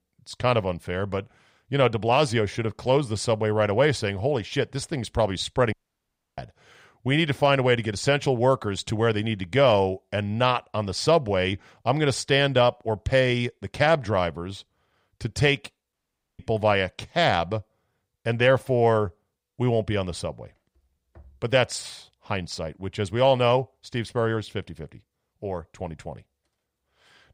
it's kind of unfair, but you know, de Blasio should have closed the subway right away, saying, Holy shit, this thing's probably spreading bad. We need to find a way to get essential workers to where they need to go and not on the subway. I'm going to stand up or pay the cab drivers to take people via cab, and therefore we won't be on the subway. But that's hindsight, which, as we all know, Steve Spurrier is 50 50 or twenty twenty.